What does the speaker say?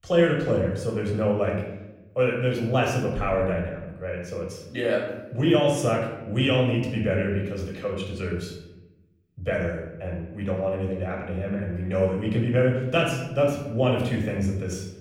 player to player. So there's no like, or there's less of a power dynamic, right? So it's, yeah, we all suck, we all need to be better because the coach deserves better and we don't want anything to happen to him and we know that we can be better that's that's one of two things that this